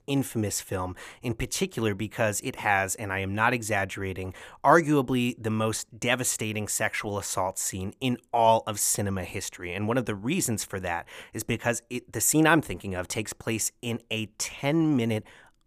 infamous film, in particular because it has, and I am not exaggerating, arguably the most devastating sexual assault scene in all of cinema history. And one of the reasons for that is because it, the scene I'm thinking of takes place in a 10 minute,